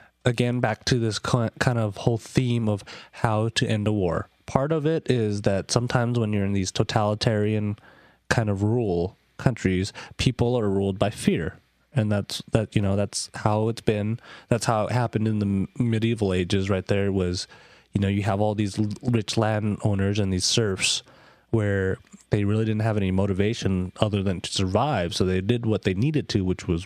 again back to this kind of whole theme of how to end a war part of it is that sometimes when you're in these totalitarian kind of rule countries people are ruled by fear and that's that you know that's how it's been. That's how it happened in the medieval ages, right there. Was, you know, you have all these rich landowners and these serfs, where they really didn't have any motivation other than to survive. So they did what they needed to, which was